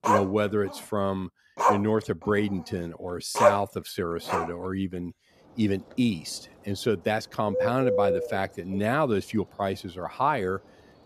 you know whether it's from you know, north of bradenton or south of sarasota or even even east, and so that's compounded by the fact that now those fuel prices are higher,